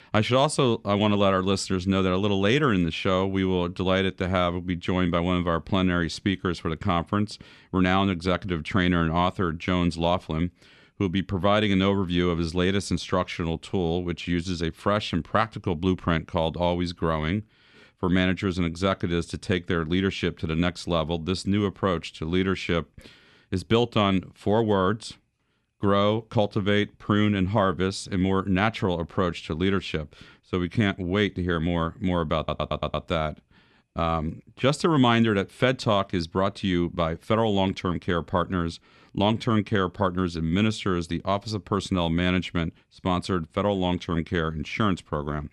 i should also i want to let our listeners know that a little later in the show we will be delighted to have we'll be joined by one of our plenary speakers for the conference renowned executive trainer and author jones laughlin who will be providing an overview of his latest instructional tool which uses a fresh and practical blueprint called always growing for managers and executives to take their leadership to the next level this new approach to leadership is built on four words Grow, cultivate, prune, and harvest a more natural approach to leadership. So, we can't wait to hear more more about that. Um, just a reminder that Fed Talk is brought to you by Federal Long Term Care Partners. Long Term Care Partners administers the Office of Personnel Management sponsored Federal Long Term Care Insurance Program.